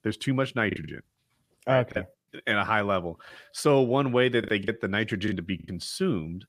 there's too much nitrogen okay. at a high level so one way that they get the nitrogen to be consumed